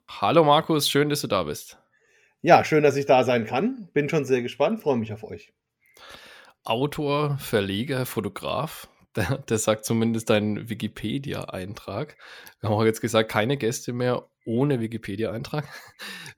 Hallo Markus, schön, dass du da bist. Ja, schön, dass ich da sein kann. Bin schon sehr gespannt. Freue mich auf euch. Autor, Verleger, Fotograf. Der, der sagt zumindest ein Wikipedia-Eintrag. Wir haben auch jetzt gesagt, keine Gäste mehr ohne Wikipedia-Eintrag.